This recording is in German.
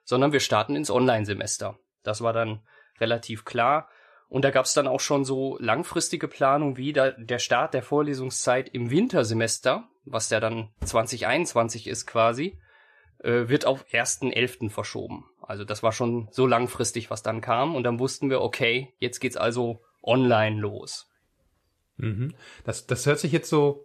sondern wir starten ins Online-Semester. Das war dann relativ klar und da gab es dann auch schon so langfristige Planungen, wie der Start der Vorlesungszeit im Wintersemester, was ja dann 2021 ist quasi, äh, wird auf 1.11. verschoben. Also, das war schon so langfristig, was dann kam. Und dann wussten wir, okay, jetzt geht's also online los. Das, das hört sich jetzt so,